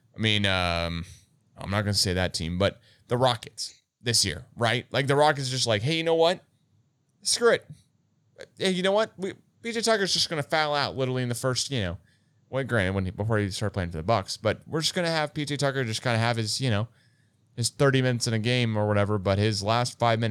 I mean, um, I'm not going to say that team, but the Rockets. This year, right? Like the rock is just like, hey, you know what? Screw it. hey, You know what? We PJ Tucker's just gonna foul out literally in the first, you know, wait, well, grand when he, before he start playing for the Bucks. But we're just gonna have PJ Tucker just kind of have his, you know, his thirty minutes in a game or whatever. But his last five